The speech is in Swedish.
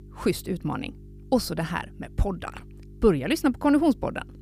schysst utmaning, och så det här med poddar. Börja lyssna på konditionspodden.